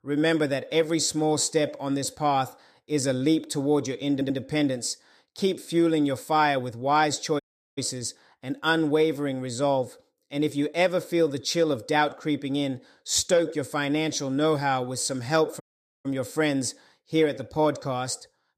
remember that every small step on this path is a leap toward your independence. Keep fueling your fire with wise choices and unwavering resolve. And if you ever feel the chill of doubt creeping in, stoke your financial know how with some help from your friends here at the podcast.